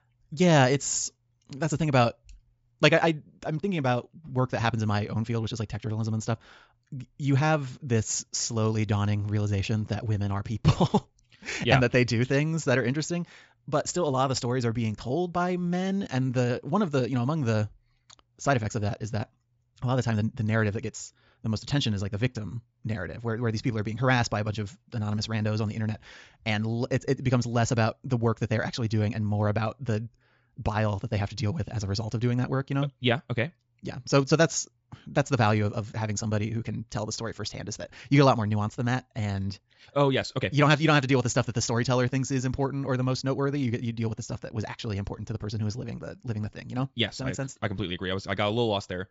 yeah it's that's the thing about like I, I i'm thinking about work that happens in my own field which is like tech journalism and stuff you have this slowly dawning realization that women are people yeah. and that they do things that are interesting but still a lot of the stories are being told by men and the one of the you know among the side effects of that is that a lot of the time, the, the narrative that gets the most attention is like the victim narrative, where where these people are being harassed by a bunch of anonymous randos on the internet, and l- it's it becomes less about the work that they're actually doing and more about the bile that they have to deal with as a result of doing that work. You know? Yeah. Okay. Yeah. So so that's that's the value of of having somebody who can tell the story firsthand is that you get a lot more nuance than that and. Oh yes, okay. You don't have to, you don't have to deal with the stuff that the storyteller thinks is important or the most noteworthy. You get you deal with the stuff that was actually important to the person who is living the living the thing. You know. Yes, Does that makes sense. I completely agree. I was I got a little lost there,